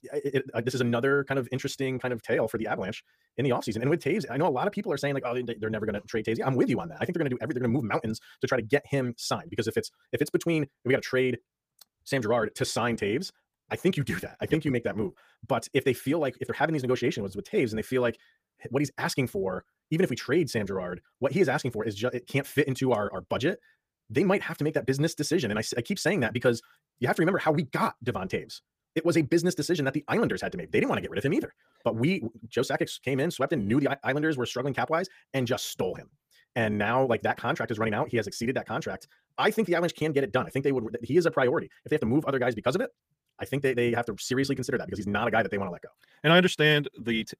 it, it, uh, this is another kind of interesting kind of tale for the Avalanche in the offseason and with taves i know a lot of people are saying like oh they, they, they're never going to trade taves yeah i'm with you on that i think they're going to do every they're going to move mountains to try to get him signed because if it's if it's between if we got to trade sam gerard to sign taves i think you do that i think yep. you make that move but if they feel like if they're having these negotiations with taves and they feel like what he's asking for even if we trade sam gerard what he is asking for is just it can't fit into our, our budget they might have to make that business decision and I, I keep saying that because you have to remember how we got devon taves it was a business decision that the islanders had to make they didn't want to get rid of him either but we joe Sackix came in swept in knew the islanders were struggling cap wise and just stole him and now like that contract is running out he has exceeded that contract i think the avalanche can get it done i think they would he is a priority if they have to move other guys because of it i think they, they have to seriously consider that because he's not a guy that they want to let go and i understand the